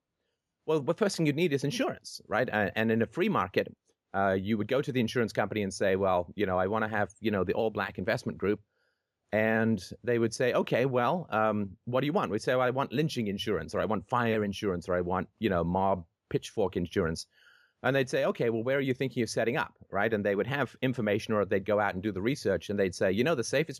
well the first thing you need is insurance right and in a free market uh, you would go to the insurance company and say, Well, you know, I want to have, you know, the all black investment group. And they would say, Okay, well, um, what do you want? We'd say, well, I want lynching insurance or I want fire insurance or I want, you know, mob pitchfork insurance. And they'd say, Okay, well, where are you thinking of setting up? Right. And they would have information or they'd go out and do the research and they'd say, You know, the